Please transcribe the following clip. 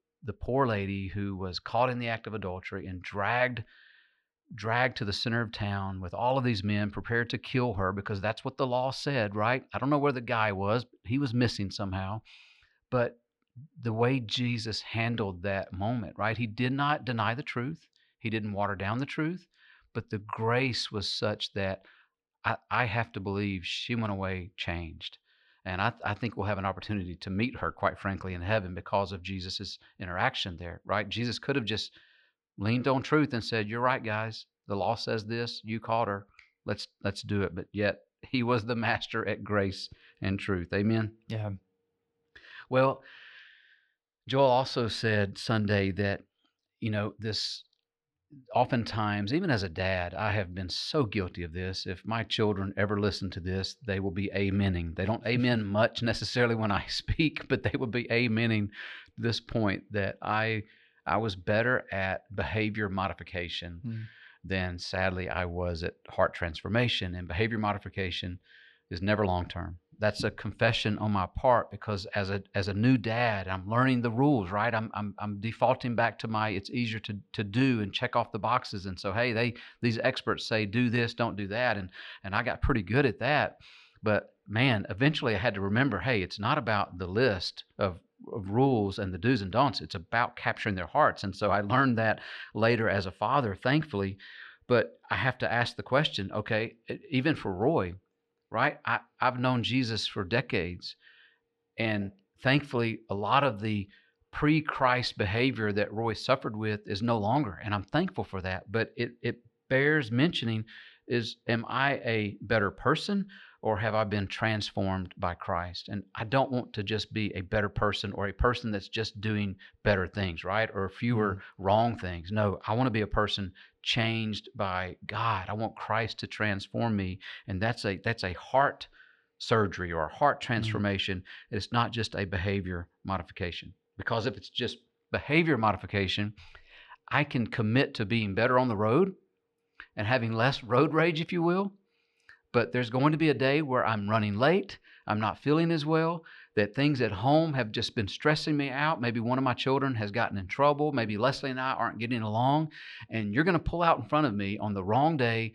the poor lady who was caught in the act of adultery and dragged dragged to the center of town with all of these men prepared to kill her because that's what the law said, right? I don't know where the guy was; but he was missing somehow, but the way Jesus handled that moment, right? He did not deny the truth. He didn't water down the truth, but the grace was such that I, I have to believe she went away changed. And I, th- I think we'll have an opportunity to meet her, quite frankly, in heaven because of Jesus's interaction there. Right? Jesus could have just leaned on truth and said, "You're right, guys. The law says this. You caught her. Let's let's do it." But yet, he was the master at grace and truth. Amen. Yeah. Well. Joel also said Sunday that you know this oftentimes even as a dad I have been so guilty of this if my children ever listen to this they will be amening they don't amen much necessarily when I speak but they will be amening this point that I I was better at behavior modification mm-hmm. than sadly I was at heart transformation and behavior modification is never long term that's a confession on my part because as a, as a new dad, I'm learning the rules, right? I'm, I'm, I'm defaulting back to my, it's easier to, to do and check off the boxes. And so, hey, they, these experts say do this, don't do that. And, and I got pretty good at that. But man, eventually I had to remember hey, it's not about the list of, of rules and the do's and don'ts, it's about capturing their hearts. And so I learned that later as a father, thankfully. But I have to ask the question okay, it, even for Roy, right I, i've known jesus for decades and thankfully a lot of the pre-christ behavior that roy suffered with is no longer and i'm thankful for that but it, it bears mentioning is am i a better person or have i been transformed by christ and i don't want to just be a better person or a person that's just doing better things right or fewer mm-hmm. wrong things no i want to be a person changed by god i want christ to transform me and that's a that's a heart surgery or a heart transformation mm-hmm. it's not just a behavior modification because if it's just behavior modification i can commit to being better on the road and having less road rage if you will but there's going to be a day where I'm running late, I'm not feeling as well, that things at home have just been stressing me out. Maybe one of my children has gotten in trouble. Maybe Leslie and I aren't getting along. And you're going to pull out in front of me on the wrong day